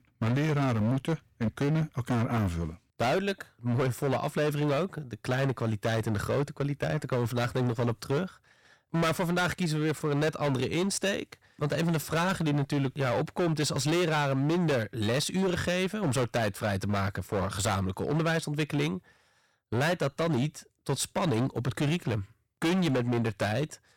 maar leraren moeten en kunnen elkaar aanvullen. Duidelijk, mooie volle aflevering ook, de kleine kwaliteit en de grote kwaliteit, daar komen we vandaag denk ik nog wel op terug. Maar voor vandaag kiezen we weer voor een net andere insteek. Want een van de vragen die natuurlijk jou opkomt is als leraren minder lesuren geven om zo tijd vrij te maken voor gezamenlijke onderwijsontwikkeling. Leidt dat dan niet tot spanning op het curriculum? Kun je met minder tijd